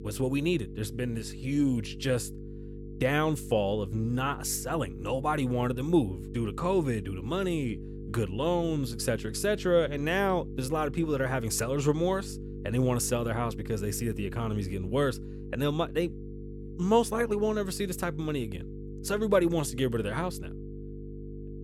That's what we needed. There's been this huge just downfall of not selling. Nobody wanted to move due to COVID, due to money, good loans, et cetera, et cetera. And now there's a lot of people that are having seller's remorse and they want to sell their house because they see that the economy is getting worse and they'll, they, most likely won't we'll ever see this type of money again. So everybody wants to get rid of their house now.